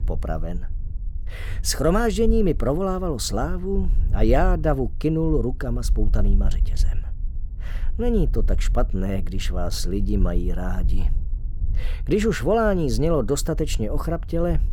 popraven. Schromáždění mi provolávalo slávu a já davu kynul rukama spoutanýma řetězem. Není to tak špatné, když vás lidi mají rádi. Když už volání znělo dostatečně ochraptěle,